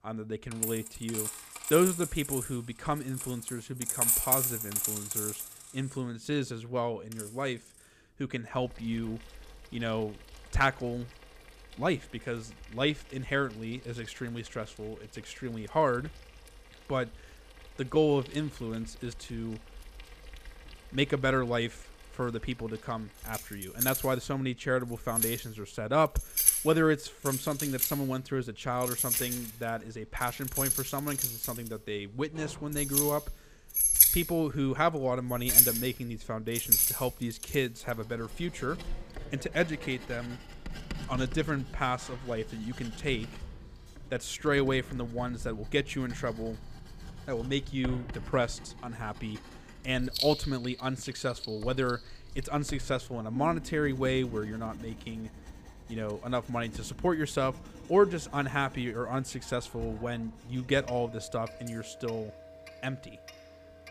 on um, that they can relate to you those are the people who become influencers who become positive influencers influences as well in your life who can help you you know tackle life because life inherently is extremely stressful it's extremely hard but the goal of influence is to make a better life for the people to come after you. And that's why there's so many charitable foundations are set up, whether it's from something that someone went through as a child or something that is a passion point for someone because it's something that they witnessed when they grew up. People who have a lot of money end up making these foundations to help these kids have a better future and to educate them on a different path of life that you can take that stray away from the ones that will get you in trouble that will make you depressed, unhappy and ultimately unsuccessful whether it's unsuccessful in a monetary way where you're not making, you know, enough money to support yourself or just unhappy or unsuccessful when you get all of this stuff and you're still empty.